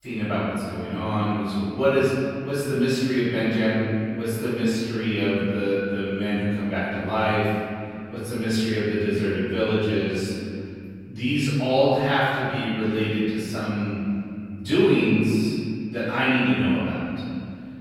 about what's going on so what is what's the mystery of benjen what's the mystery of the the men who come back to life what's the mystery of the deserted villages these all have to be related to some doings that i need to know about